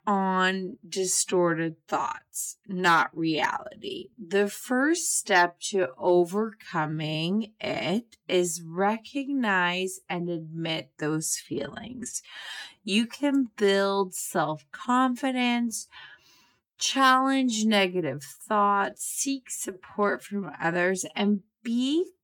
On distorted thoughts, not reality. The first step to overcoming it is recognize and admit those feelings. You can build self confidence, challenge negative thoughts, seek support from others, and be